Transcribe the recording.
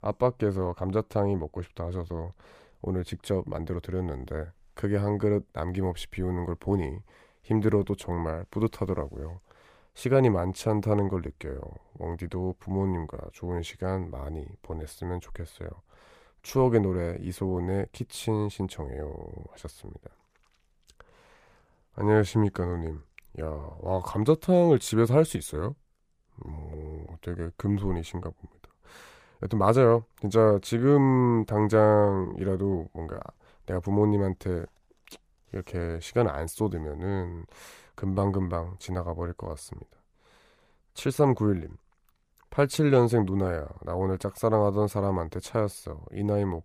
아빠께서 감자탕이 먹고 싶다 하셔서 오늘 직접 만들어 드렸는데 그게 한 그릇 남김없이 비우는 걸 보니 힘들어도 정말 뿌듯하더라고요. 시간이 많지 않다는 걸 느껴요. 왕디도 부모님과 좋은 시간 많이 보냈으면 좋겠어요. 추억의 노래, 이소원의 키친 신청해요. 하셨습니다. 안녕하십니까, 노님. 야, 와, 감자탕을 집에서 할수 있어요? 뭐, 되게 금손이신가 봅니다. 여튼, 맞아요. 진짜 지금 당장이라도 뭔가 내가 부모님한테 이렇게 시간을 안 쏟으면은 금방금방 지나가 버릴 것 같습니다. 7391님 87년생 누나야. 나 오늘 짝사랑하던 사람한테 차였어. 이 나이